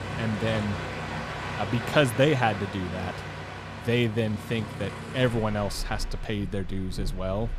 and then uh, because they had to do that, they then think that everyone else has to pay their dues as well.